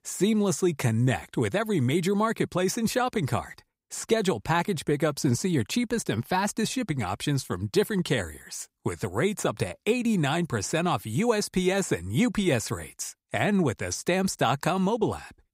seamlessly connect with every major marketplace and shopping cart. Schedule package pickups and see your cheapest and fastest shipping options from different carriers. With rates up to 89% off USPS and UPS rates. And with the Stamps.com mobile app,